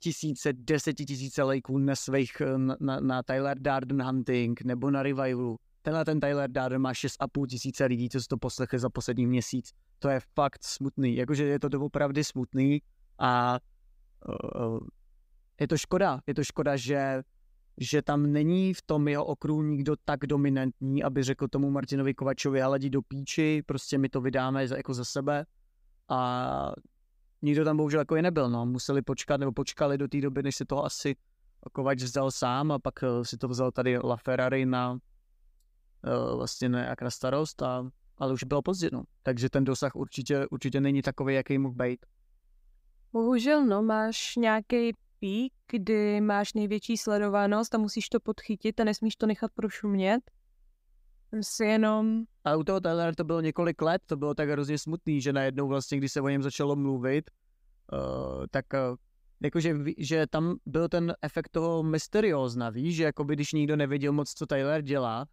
tisíce, 10 tisíce lajků na svých, na, na, na, Tyler Darden Hunting nebo na Revivalu. Tenhle ten Tyler Darden má 6,5 tisíce lidí, co to, to poslechli za poslední měsíc. To je fakt smutný, jakože je to, to opravdu smutný, a uh, uh, je to škoda. Je to škoda, že že tam není v tom jeho okruhu nikdo tak dominantní, aby řekl tomu Martinovi Kovačovi a do píči. Prostě mi to vydáme jako za sebe. A nikdo tam bohužel i jako nebyl. No. Museli počkat nebo počkali do té doby, než si to asi kovač vzal sám. A pak si to vzal tady La Ferrari na uh, vlastně ne, jak na starost a ale už bylo pozděno, Takže ten dosah určitě, určitě není takový, jaký mohl být. Bohužel, no, máš nějaký pík, kdy máš největší sledovanost a musíš to podchytit a nesmíš to nechat prošumět. Jsi jenom... A u toho Tyler to bylo několik let, to bylo tak hrozně smutný, že najednou vlastně, když se o něm začalo mluvit, uh, tak uh, jakože, že tam byl ten efekt toho misteriózna, že jako by když nikdo nevěděl moc, co Tyler dělá,